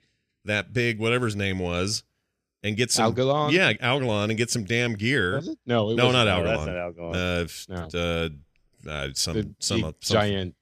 that big whatever's name was and get some Algalon. yeah algolon and get some damn gear was it? no it was no not algolon uh, no. uh uh, some, the, the some some giant